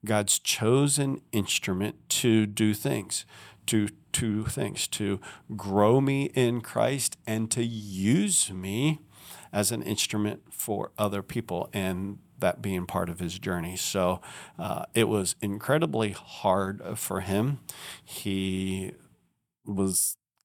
god's chosen instrument to do things to two things to grow me in christ and to use me as an instrument for other people and that being part of his journey so uh, it was incredibly hard for him he was